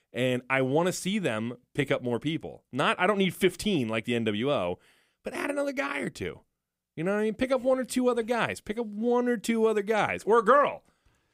and I want to see them pick up more people. Not, I don't need 15 like the NWO, but add another guy or two. You know what I mean? Pick up one or two other guys. Pick up one or two other guys or a girl.